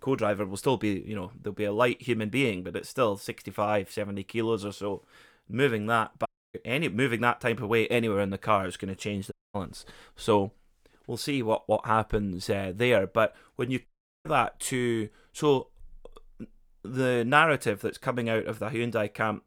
co-driver will still be you know there'll be a light human being but it's still 65 70 kilos or so moving that back any moving that type of weight anywhere in the car is going to change the balance so we'll see what what happens uh, there but when you compare that to so the narrative that's coming out of the Hyundai camp,